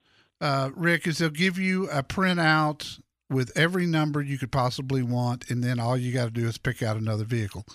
Rick, is they'll give you a printout with every number you could possibly want, and then all you got to do is pick out another vehicle.